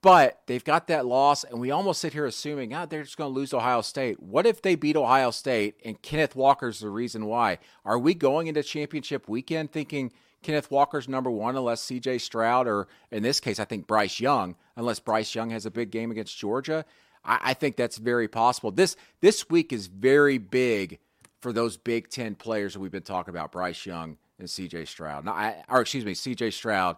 but they've got that loss and we almost sit here assuming oh, they're just going to lose ohio state what if they beat ohio state and kenneth walker's the reason why are we going into championship weekend thinking Kenneth Walker's number one, unless CJ Stroud, or in this case, I think Bryce Young, unless Bryce Young has a big game against Georgia. I, I think that's very possible. This, this week is very big for those Big Ten players that we've been talking about Bryce Young and CJ Stroud. Or, excuse me, CJ Stroud